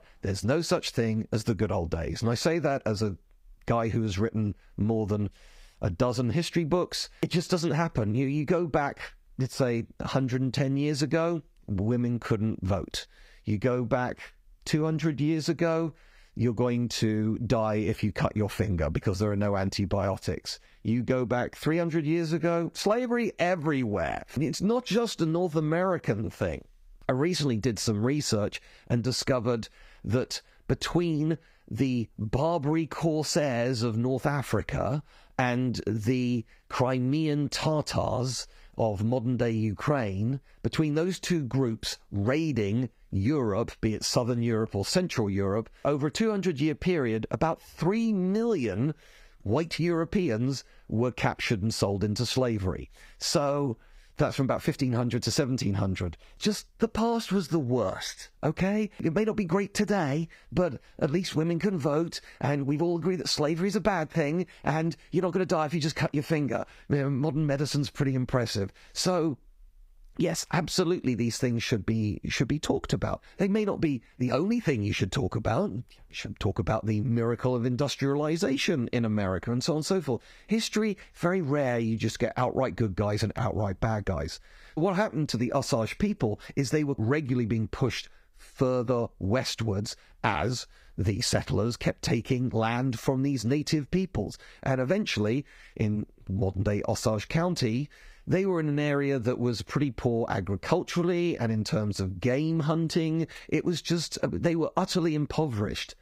there's no such thing as the good old days and i say that as a guy who's written more than a dozen history books it just doesn't happen you you go back let's say 110 years ago women couldn't vote you go back 200 years ago you're going to die if you cut your finger because there are no antibiotics. You go back 300 years ago, slavery everywhere. It's not just a North American thing. I recently did some research and discovered that between the Barbary Corsairs of North Africa and the Crimean Tatars of modern day Ukraine, between those two groups raiding, Europe, be it Southern Europe or Central Europe, over a 200 year period, about 3 million white Europeans were captured and sold into slavery. So, that's from about 1500 to 1700. Just the past was the worst, okay? It may not be great today, but at least women can vote, and we've all agreed that slavery is a bad thing, and you're not going to die if you just cut your finger. Modern medicine's pretty impressive. So, Yes, absolutely these things should be should be talked about. They may not be the only thing you should talk about. You should talk about the miracle of industrialization in America and so on and so forth. History, very rare you just get outright good guys and outright bad guys. What happened to the Osage people is they were regularly being pushed further westwards as the settlers kept taking land from these native peoples. And eventually, in modern day Osage County, they were in an area that was pretty poor agriculturally and in terms of game hunting it was just they were utterly impoverished